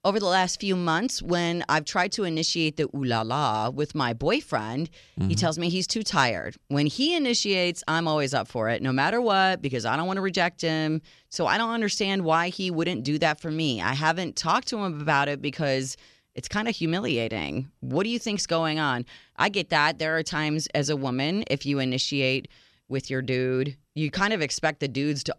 Over the last few months, when I've tried to initiate the ooh la with my boyfriend, mm-hmm. he tells me he's too tired. When he initiates, I'm always up for it, no matter what, because I don't want to reject him. So I don't understand why he wouldn't do that for me. I haven't talked to him about it because it's kind of humiliating. What do you think's going on? I get that. There are times as a woman, if you initiate with your dude, you kind of expect the dudes to